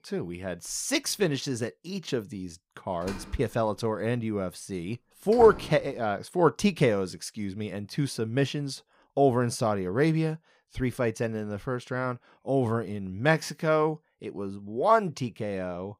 too, we had six finishes at each of these cards: PFL Tour and UFC. Four K, uh, four TKOs, excuse me, and two submissions over in Saudi Arabia. Three fights ended in the first round. Over in Mexico, it was one TKO